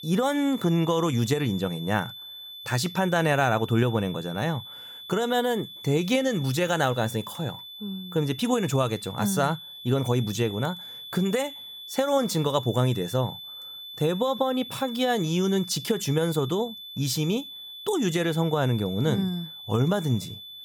이런 근거로 유죄를 인정했냐. 다시 판단해라 라고 돌려보낸 거잖아요. 그러면은 대개는 무죄가 나올 가능성이 커요. 그럼 이제 피고인은 좋아하겠죠. 아싸. 이건 거의 무죄구나. 근데 새로운 증거가 보강이 돼서 대법원이 파기한 이유는 지켜주면서도 이 심이 또 유죄를 선고하는 경우는 음. 얼마든지 음.